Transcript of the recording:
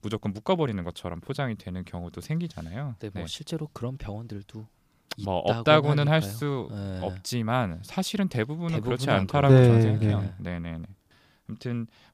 무조건 묶어버리는 것처럼 포장이 되는 경우도 생기잖아요. 네, 뭐 네. 실제로 그런 병원들도. 뭐 없다고는 할수 네. 없지만 사실은 대부분은, 대부분은 그렇지 않다라고 네, 생각해요 네네네 네. 네, 네. 아무튼